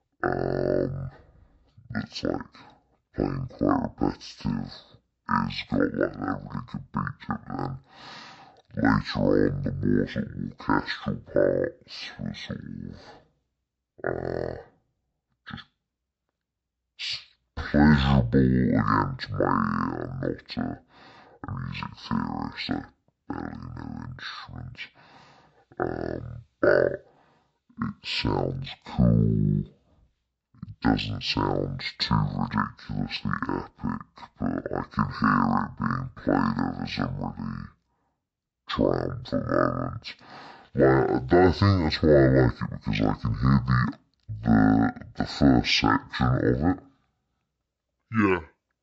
um, that's like playing quite repetitive. Is got like that really good beat to it. but then. Later on, the more sort of orchestral parts were sort of uh just pleasurable again to my ear. I'm not a a music theorist. I so barely know instruments, um, but it sounds cool. It doesn't sound too ridiculously epic, but I can hear it being played over some really triumphant moments. Like I think that's why I like it, because I can hear the the, the first section of it. Yeah.